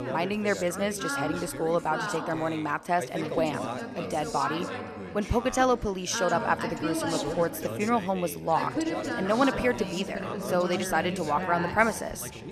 minding their business, just heading to school, about to take their morning math test, and wham, a dead body. When Pocatello police showed up after the gruesome reports, the funeral home was locked and no one appeared to be there. So they decided to walk around the premises.